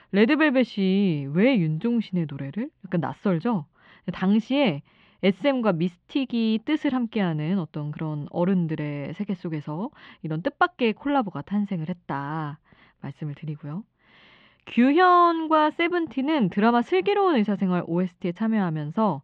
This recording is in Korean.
레드벨벳이 왜 윤종신의 노래를? 약간 낯설죠? 당시에 SM과 미스틱이 뜻을 함께하는 어떤 그런 어른들의 세계 속에서 이런 뜻밖의 콜라보가 탄생을 했다. 말씀을 드리고요. 규현과 세븐틴은 드라마 슬기로운 의사생활 OST에 참여하면서